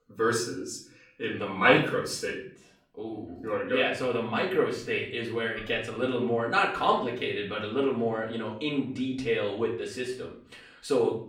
versus in the microstate, microstate. oh yeah so the microstate is where it gets a little more not complicated but a little more you know in detail with the system so